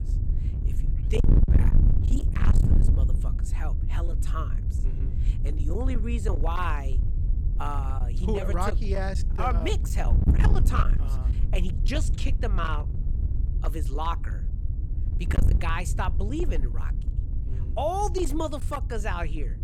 if you think back he asked for this motherfucker's help hella times mm-hmm. and the only reason why uh, he Who, never rocky took asked uh, our mix help for hella uh, times uh-huh. and he just kicked him out of his locker because the guy stopped believing in rocky mm-hmm. all these motherfuckers out here